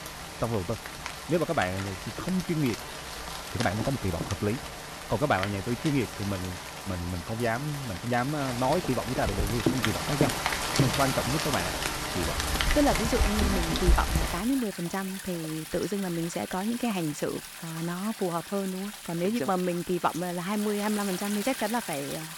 trong đầu tư. Nếu mà các bạn là nhà tư không chuyên nghiệp thì các bạn nên có một kỳ vọng hợp lý. Còn các bạn là nhà tôi chuyên nghiệp thì mình mình mình không dám mình không dám nói kỳ vọng như thế nào về mọi người sẽ có một kỳ vọng khác nhau. Nhưng quan trọng nhất các bạn ạ, à, kỳ vọng tức là ví dụ như mình kỳ vọng 8 đến 10% thì tự dưng là mình sẽ có những cái hành sự uh, nó phù hợp hơn đúng không? Còn nếu chắc như chắc mà mình kỳ vọng là 20 25% thì chắc chắn là phải